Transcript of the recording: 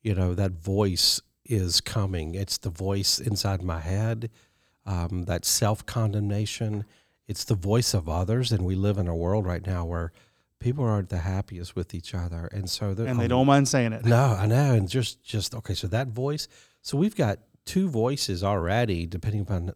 you know that voice is coming. It's the voice inside my head, um, that self-condemnation. It's the voice of others and we live in a world right now where people aren't the happiest with each other. and so the, and um, they don't mind saying it. No, I know and just just okay, so that voice. So we've got two voices already depending upon